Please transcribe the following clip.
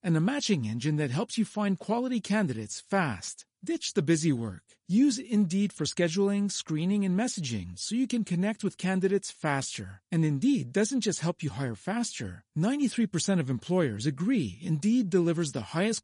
and a matching engine that helps you find quality candidates fast. Ditch the busy work. Use Indeed for scheduling, screening, and messaging so you can connect with candidates faster. And Indeed doesn't just help you hire faster. 93% of employers agree Indeed delivers the highest